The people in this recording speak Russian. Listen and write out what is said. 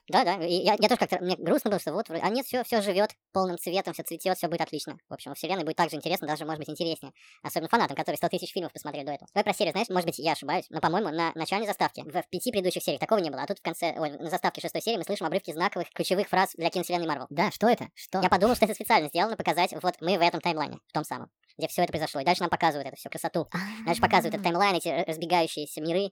Да, да. И я тоже как-то... Мне грустно было, что вот... А нет, все живет. Полным цветом все цветет, все будет отлично. В общем, у вселенной будет так же интересно, даже может быть интереснее. Особенно фанатам, которые 100 тысяч фильмов посмотрели до этого. Давай про серию, знаешь, может быть, я ошибаюсь, но, по-моему, на начальной заставке в, в пяти предыдущих сериях такого не было. А тут в конце, ой, на заставке шестой серии мы слышим обрывки знаковых ключевых фраз для киноселенной Марвел. Да, что это? Что? Я подумал, что это специально сделано, показать. Вот мы в этом таймлайне. В том самом где все это произошло. И дальше нам показывают это все красоту. Дальше показывают этот таймлайн, эти разбегающиеся миры,